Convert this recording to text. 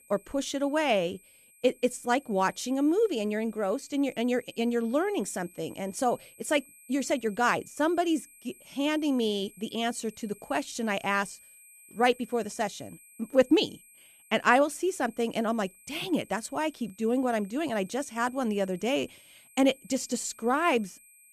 or push it away, it, it's like watching a movie and you're engrossed in your, and you're and you're learning something. And so it's like you said your guide somebody's handing me the answer to the question i asked right before the session with me and i will see something and i'm like dang it that's why i keep doing what i'm doing and i just had one the other day and it just describes